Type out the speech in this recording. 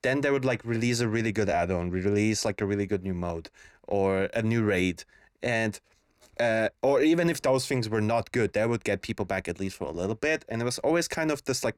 then they would like release a really good add-on release like a really good new mode or a new raid and uh, or even if those things were not good they would get people back at least for a little bit and it was always kind of this